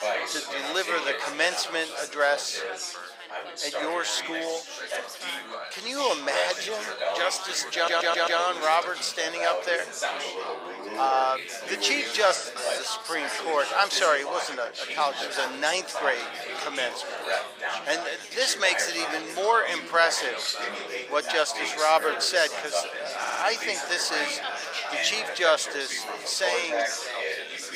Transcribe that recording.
to deliver the commencement address at your school? Can you imagine Justice John Roberts standing up there? Uh, the Chief Justice of the Supreme Court, I'm sorry, it wasn't a, a college, it was a ninth grade commencement. And this makes it even more impressive what Justice Roberts said, because I think this is. The Chief Justice saying